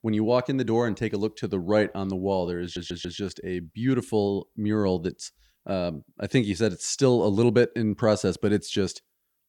when you walk in the door and take a look to the right on the wall there is just a beautiful mural that's um I think you said it's still a little bit in process but it's just